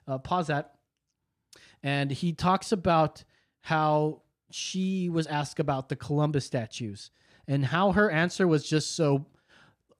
Uh, pause that, and he talks about how she was asked about the Columbus statues and how her answer was just so